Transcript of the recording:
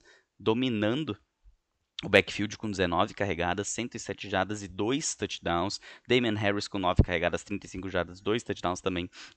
dominando o backfield com 19 carregadas, 107 jadas e 2 touchdowns. Damian Harris com 9 carregadas, 35 jadas, 2 touchdowns também